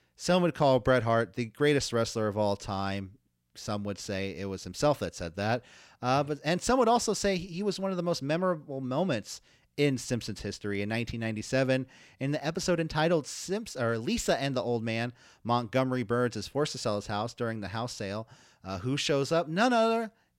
Some would call Bret Hart the greatest wrestler of all time. Some would say it was himself that said that. Uh, but and some would also say he was one of the most memorable moments. In Simpsons history in 1997, in the episode entitled Simps, or Lisa and the Old Man, Montgomery Birds is forced to sell his house during the house sale. Uh, who shows up? None other